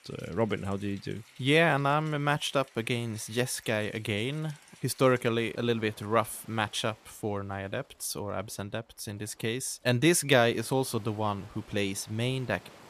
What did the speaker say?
Uh, Robin, how do you do? Yeah, and I'm matched up against yes guy again. Historically, a little bit rough matchup for Naiadeps or Absentdeps in this case, and this guy is also the one who plays main deck.